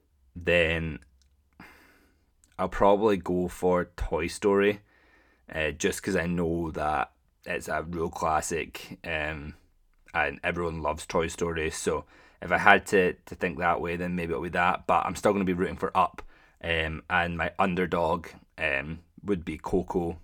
then I'll probably go for Toy Story uh, just because I know that it's a real classic um, and everyone loves Toy Story. So if I had to, to think that way, then maybe it'll be that. But I'm still going to be rooting for up. Um, and my underdog um, would be Coco